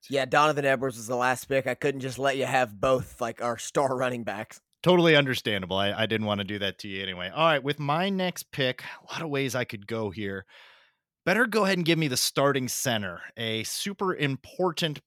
Yeah, Donovan Edwards was the last pick. I couldn't just let you have both like our star running backs. Totally understandable. I, I didn't want to do that to you anyway. All right, with my next pick, a lot of ways I could go here. Better go ahead and give me the starting center, a super important